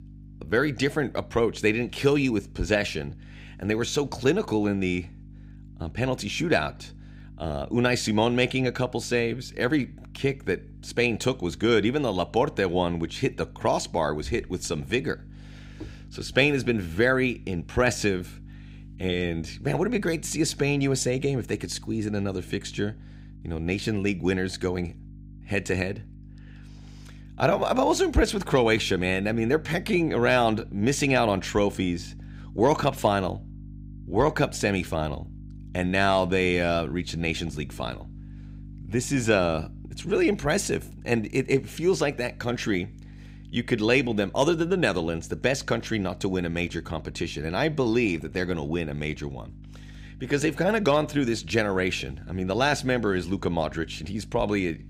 A very different approach. They didn't kill you with possession. And they were so clinical in the uh, penalty shootout. Uh, Unai Simon making a couple saves. Every kick that... Spain took was good, even the Laporte one, which hit the crossbar, was hit with some vigor, so Spain has been very impressive, and man would not it be great to see a spain u s a game if they could squeeze in another fixture you know nation league winners going head to head i don't i'm also impressed with Croatia, man I mean they're pecking around, missing out on trophies, world cup final, world cup semifinal, and now they uh reach the nation's league final. this is a it's really impressive, and it, it feels like that country, you could label them, other than the Netherlands, the best country not to win a major competition, and I believe that they're going to win a major one because they've kind of gone through this generation. I mean, the last member is Luka Modric, and he's probably